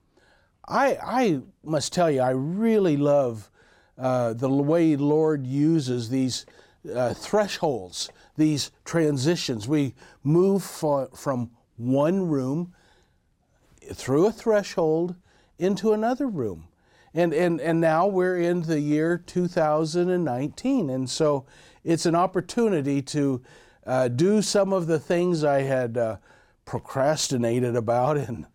I, I must tell you, I really love uh, the way Lord uses these uh, thresholds, these transitions. We move f- from one room. Through a threshold into another room. And, and, and now we're in the year 2019. And so it's an opportunity to uh, do some of the things I had uh, procrastinated about in